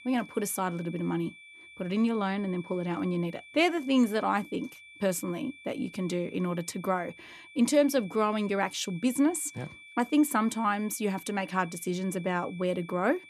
we're going to put aside a little bit of money put it in your loan and then pull it out when you need it they're the things that i think personally that you can do in order to grow in terms of growing your actual business yep. I think sometimes you have to make hard decisions about where to grow.